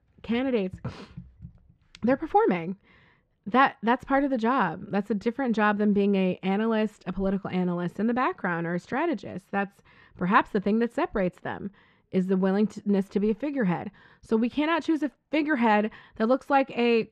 candidates, they're performing. That that's part of the job. That's a different job than being a analyst, a political analyst in the background or a strategist. That's perhaps the thing that separates them is the willingness to be a figurehead. So we cannot choose a figurehead that looks like a